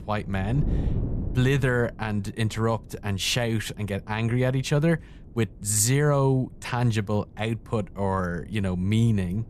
white men blither and interrupt and shout and get angry at each other with zero tangible output or, you know, meaning.